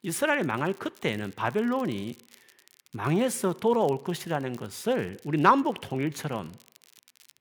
이스라엘이 망할 그때에는 바벨론이 망해서 돌아올 것이라는 것을 우리 남북 통일처럼